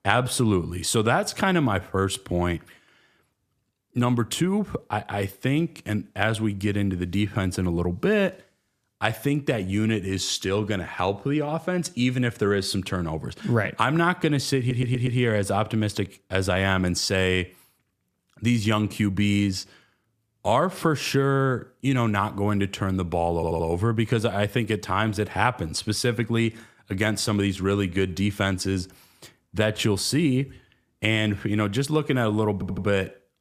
Absolutely. So that's kind of my first point. Number two, I I think, and as we get into the defense in a little bit, I think that unit is still going to help the offense, even if there is some turnovers. Right. I'm not going to sit here as optimistic as I am and say these young QBs are for sure, you know, not going to turn the ball over because I think at times it happens, specifically against some of these really good defenses that you'll see. And you know, just looking at a little bit